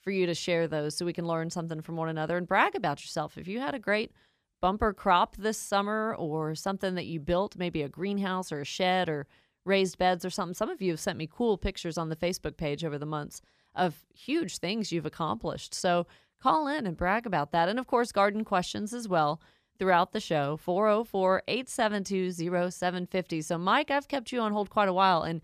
for you to share those so we can learn something from one another and brag about yourself. If you had a great bumper crop this summer or something that you built, maybe a greenhouse or a shed or raised beds or something, some of you have sent me cool pictures on the Facebook page over the months of huge things you've accomplished. So call in and brag about that. And of course, garden questions as well. Throughout the show, four zero four eight seven two zero seven fifty. So, Mike, I've kept you on hold quite a while, and